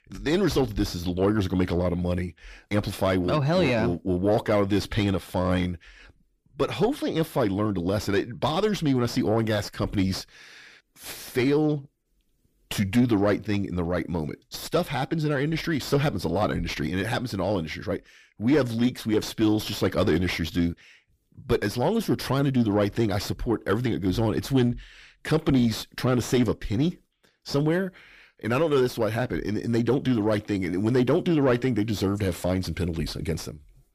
the end result of this is the lawyers are going to make a lot of money, Amplify will, oh, hell yeah. will, will will walk out of this paying a fine. But hopefully Amplify learned a lesson it bothers me when I see oil and gas companies fail to do the right thing in the right moment. Stuff happens in our industry, stuff happens a lot in our industry and it happens in all industries, right? We have leaks, we have spills just like other industries do. But as long as we're trying to do the right thing, I support everything that goes on. It's when companies trying to save a penny Somewhere, and I don't know this is what happened, and, and they don't do the right thing. And when they don't do the right thing, they deserve to have fines and penalties against them.